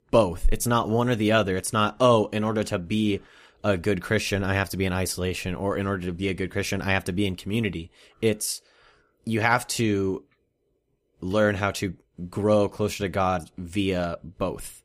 both. It's not one or the other. It's not, oh, in order to be a good Christian, I have to be in isolation. Or in order to be a good Christian, I have to be in community. It's, you have to learn how to grow closer to God via both